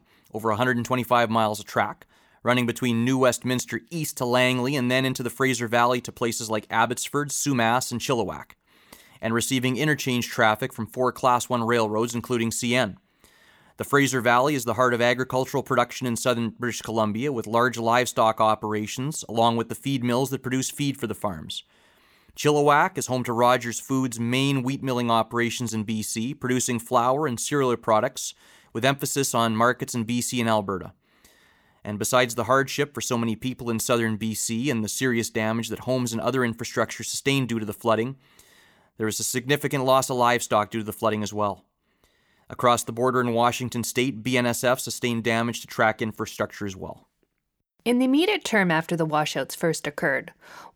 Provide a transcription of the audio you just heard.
over 125 miles of track, running between New Westminster East to Langley and then into the Fraser Valley to places like Abbotsford, Sumas, and Chilliwack, and receiving interchange traffic from four Class 1 railroads, including CN. The Fraser Valley is the heart of agricultural production in southern British Columbia, with large livestock operations, along with the feed mills that produce feed for the farms. Chilliwack is home to Rogers Foods' main wheat milling operations in BC, producing flour and cereal products with emphasis on markets in BC and Alberta. And besides the hardship for so many people in southern BC and the serious damage that homes and other infrastructure sustained due to the flooding, there was a significant loss of livestock due to the flooding as well. Across the border in Washington State, BNSF sustained damage to track infrastructure as well. In the immediate term after the washouts first occurred,